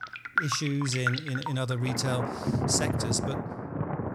issues in in in other retail sectors but